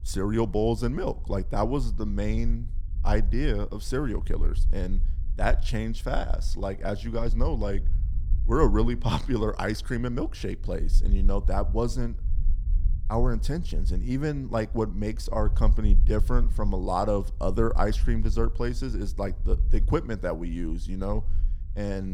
cereal bowls and milk. Like, that was the main idea of cereal killers. And that changed fast. Like, as you guys know, like, we're a really popular ice cream and milkshake place. And, you know, that wasn't our intentions. And even like what makes our company different from a lot of other ice cream dessert places is like the, the equipment that we use, you know? And